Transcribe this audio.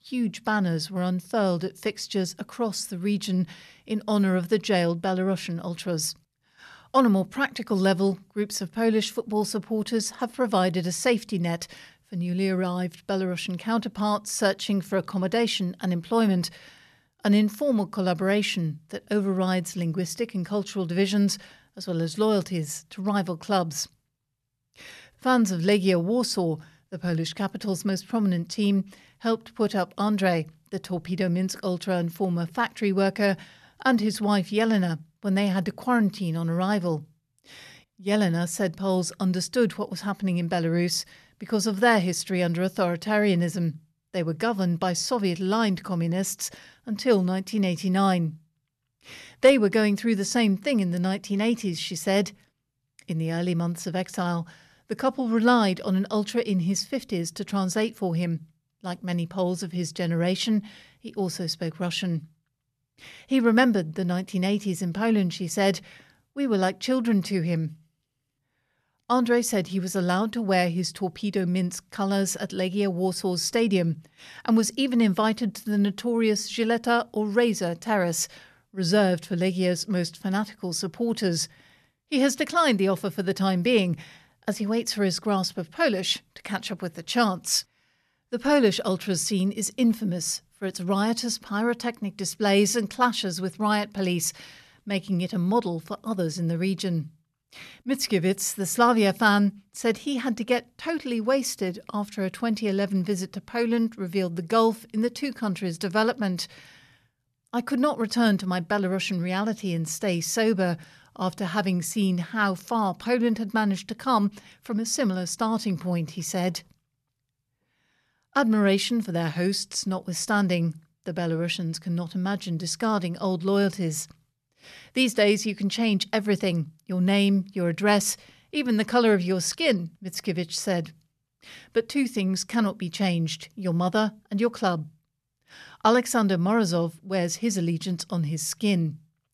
Huge banners were unfurled at fixtures across the region in honour of the jailed Belarusian ultras. On a more practical level, groups of Polish football supporters have provided a safety net for newly arrived Belarusian counterparts searching for accommodation and employment, an informal collaboration that overrides linguistic and cultural divisions, as well as loyalties to rival clubs. Fans of Legia Warsaw. The Polish capital's most prominent team helped put up Andrzej, the torpedo Minsk ultra and former factory worker, and his wife Jelena when they had to quarantine on arrival. Jelena said Poles understood what was happening in Belarus because of their history under authoritarianism. They were governed by Soviet aligned communists until 1989. They were going through the same thing in the 1980s, she said. In the early months of exile, the couple relied on an Ultra in his fifties to translate for him. Like many Poles of his generation, he also spoke Russian. He remembered the 1980s in Poland, she said. We were like children to him. Andrei said he was allowed to wear his torpedo mince colours at Legia Warsaw's Stadium, and was even invited to the notorious Gileta or Razor Terrace, reserved for Legia's most fanatical supporters. He has declined the offer for the time being. As he waits for his grasp of Polish to catch up with the charts. The Polish ultra scene is infamous for its riotous pyrotechnic displays and clashes with riot police, making it a model for others in the region. Mickiewicz, the Slavia fan, said he had to get totally wasted after a 2011 visit to Poland revealed the gulf in the two countries' development. I could not return to my Belarusian reality and stay sober after having seen how far Poland had managed to come from a similar starting point, he said. Admiration for their hosts notwithstanding, the Belarusians cannot imagine discarding old loyalties. These days you can change everything, your name, your address, even the color of your skin, Mitskevich said. But two things cannot be changed, your mother and your club. Alexander Morozov wears his allegiance on his skin.